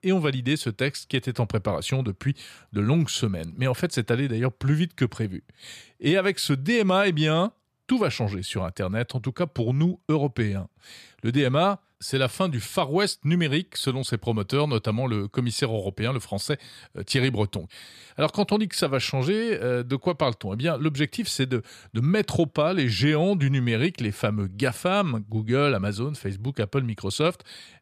et ont validé ce texte qui était en préparation depuis de longues semaines. Mais en fait, c'est allé d'ailleurs plus vite que prévu. Et avec ce DMA, eh bien, tout va changer sur Internet, en tout cas pour nous, Européens. Le DMA... C'est la fin du Far West numérique, selon ses promoteurs, notamment le commissaire européen, le français Thierry Breton. Alors, quand on dit que ça va changer, de quoi parle-t-on Eh bien, l'objectif, c'est de, de mettre au pas les géants du numérique, les fameux GAFAM, Google, Amazon, Facebook, Apple, Microsoft,